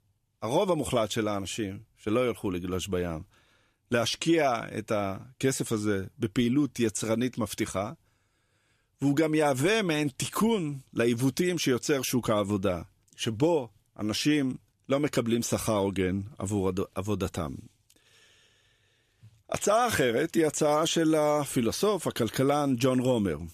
הרוב המוחלט של האנשים, שלא ילכו לגלוש בים, להשקיע את הכסף הזה בפעילות יצרנית מבטיחה, והוא גם יהווה מעין תיקון לעיוותים שיוצר שוק העבודה, שבו אנשים לא מקבלים שכר הוגן עבור עבודתם. הצעה אחרת היא הצעה של הפילוסוף, הכלכלן ג'ון רומר.